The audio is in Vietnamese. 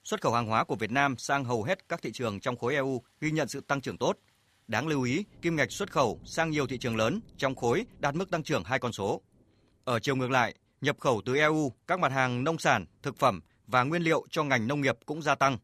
Xuất khẩu hàng hóa của Việt Nam sang hầu hết các thị trường trong khối EU ghi nhận sự tăng trưởng tốt đáng lưu ý, kim ngạch xuất khẩu sang nhiều thị trường lớn trong khối đạt mức tăng trưởng hai con số. Ở chiều ngược lại, nhập khẩu từ EU các mặt hàng nông sản, thực phẩm và nguyên liệu cho ngành nông nghiệp cũng gia tăng.